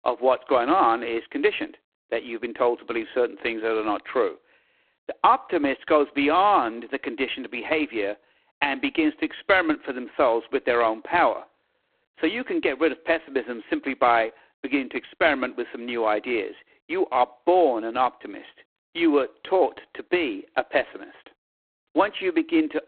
of what's going on is conditioned, that you've been told to believe certain things that are not true. The optimist goes beyond the conditioned behavior and begins to experiment for themselves with their own power. So you can get rid of pessimism simply by. Begin to experiment with some new ideas. You are born an optimist. You were taught to be a pessimist. Once you begin to